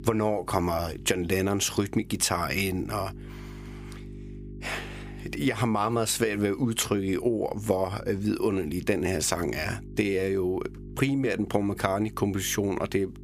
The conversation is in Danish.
Hvornår kommer John Lennons rytmig guitar ind, og jeg har meget, meget svært ved at udtrykke i ord, hvor vidunderlig den her sang er. Det er jo primært en Paul McCartney-komposition, og det er